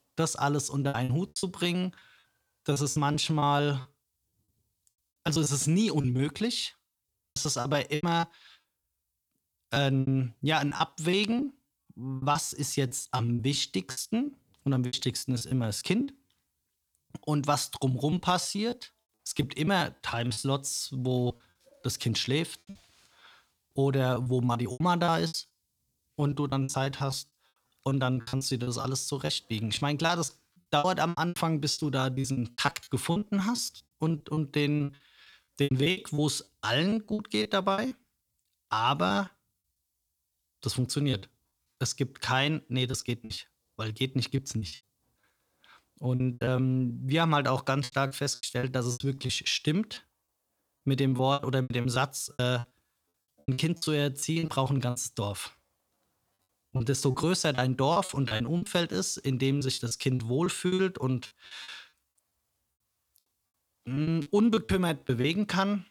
das alles unter einen Hut zu bringen, das ist manchmal, also es ist es nie unmöglich. Es ist aber immer ein, ja, ein Abwägen, was ist jetzt am wichtigsten? Und am wichtigsten ist immer das Kind. Und was drumherum passiert. Es gibt immer Timeslots, wo das Kind schläft, oder wo mal die Oma da ist und du dann Zeit hast. Und dann kannst du dir das alles zurechtbiegen. Ich meine, klar, das dauert am Anfang, bis du da diesen Takt gefunden hast und, und den, den Weg, wo es allen gut geht dabei, aber das funktioniert. Es gibt kein, nee, das geht nicht. Weil geht nicht, gibt's nicht. Und ähm, wir haben halt auch ganz stark festgestellt, dass es wirklich stimmt mit dem Wort oder mit dem Satz, äh, ein Kind zu erziehen, braucht ein ganzes Dorf. Und desto größer dein Dorf und dein Umfeld ist, in dem sich das Kind wohlfühlt und mh, unbekümmert bewegen kann,